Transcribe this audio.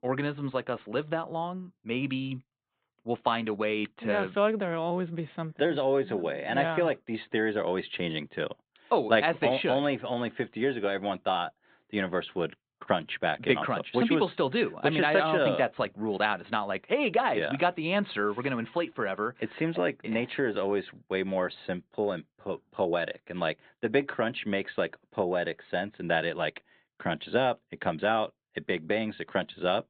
organisms like us live that long, maybe we'll find a way to Yeah, I feel like there'll always be something. There's always yeah. a way. And yeah. I feel like these theories are always changing too. Oh, like as they should. only only fifty years ago everyone thought the universe would Crunch back big in. Crunch. Also, which Some people was, still do. I mean I don't a, think that's like ruled out. It's not like, hey guys, yeah. we got the answer. We're gonna inflate forever. It seems and, like yeah. nature is always way more simple and po- poetic. And like the big crunch makes like poetic sense in that it like crunches up, it comes out, it big bangs, it crunches up.